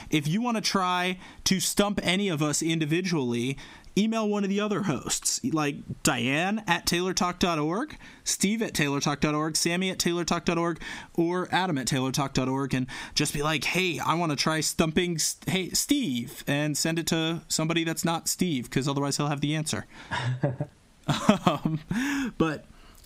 if you want to try to stump any of us individually email one of the other hosts like diane at taylortalk.org steve at taylortalk.org sammy at taylortalk.org or adam at taylortalk.org and just be like hey i want to try stumping st- hey steve and send it to somebody that's not steve because otherwise he'll have the answer um, but